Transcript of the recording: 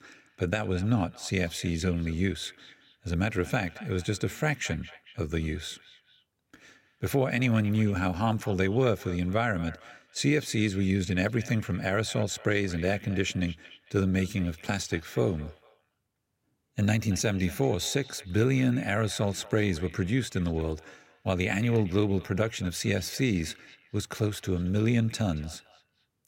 but that was not CFC's only use. As a matter of fact, it was just a fraction of the use. Before anyone knew how harmful they were for the environment, CFCs were used in everything from aerosol sprays and air conditioning to the making of plastic foam. In 1974, six billion aerosol sprays were produced in the world, while the annual global production of CFCs was close to a million tons.